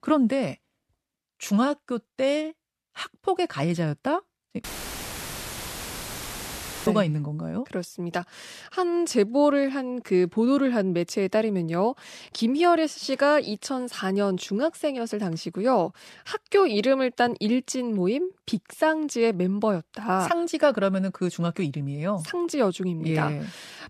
그런데 중학교 때 학폭의 가해자였다? 보도가 네. 있는 건가요? 그렇습니다. 한 제보를 한그 보도를 한 매체에 따르면요. 김희열 씨가 (2004년) 중학생이었을 당시고요. 학교 이름을 딴 일진 모임 빅상지의 멤버였다. 상지가 그러면은 그 중학교 이름이에요. 상지여중입니다. 예.